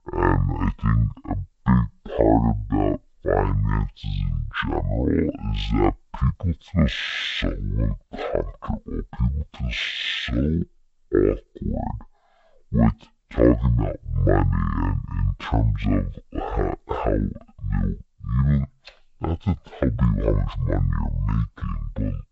and I think a big part about finances in general is that people feel so uncomfortable people feel so awkward with talking about money and in terms of how, how even you know, not to tell people how much money you're making but